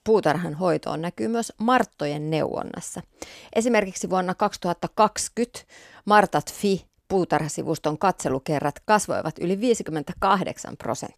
puutarhan hoitoon näkyy myös Marttojen neuvonnassa. Esimerkiksi vuonna 2020 Martat.fi puutarhasivuston katselukerrat kasvoivat yli 58